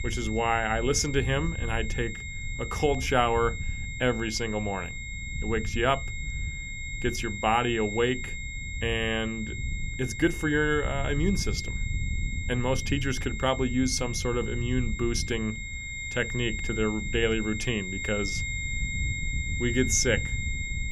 which is why I listen to him and I take a cold shower every single morning. It wakes you up, gets your body awake, and it's good for your uh, immune system. And most teachers could probably use some sort of immune boosting technique to their daily routine because we get sick